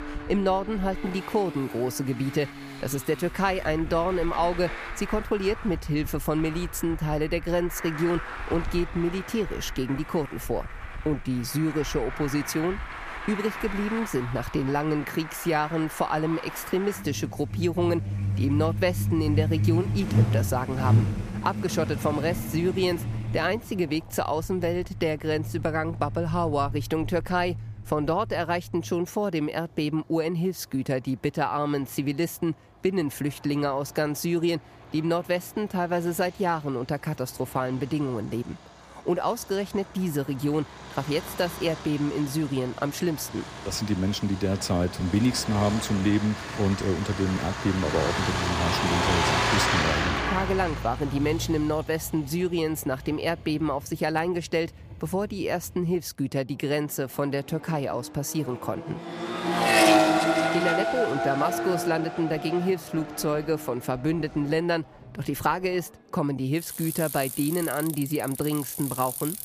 Im Norden halten die Kurden große Gebiete, das ist der Türkei ein Dorn im Auge, sie kontrolliert mit Hilfe von Milizen Teile der Grenzregion und geht militärisch gegen die Kurden vor. Und die syrische Opposition? Übrig geblieben sind nach den langen Kriegsjahren vor allem extremistische Gruppierungen, die im Nordwesten in der Region Idlib das Sagen haben. Abgeschottet vom Rest Syriens, der einzige Weg zur Außenwelt, der Grenzübergang Bab el-Hawa Richtung Türkei. Von dort erreichten schon vor dem Erdbeben UN-Hilfsgüter die bitterarmen Zivilisten. Binnenflüchtlinge aus ganz Syrien, die im Nordwesten teilweise seit Jahren unter katastrophalen Bedingungen leben. Und ausgerechnet diese Region traf jetzt das Erdbeben in Syrien am schlimmsten. Das sind die Menschen, die derzeit am wenigsten haben zum Leben und äh, unter dem Erdbeben, aber auch unter diesem harschen Winter jetzt am größten leiden. Tagelang waren die Menschen im Nordwesten Syriens nach dem Erdbeben auf sich allein gestellt, bevor die ersten Hilfsgüter die Grenze von der Türkei aus passieren konnten. In Aleppo und Damaskus landeten dagegen Hilfsflugzeuge von verbündeten Ländern, doch die Frage ist, kommen die Hilfsgüter bei denen an, die sie am dringendsten brauchen?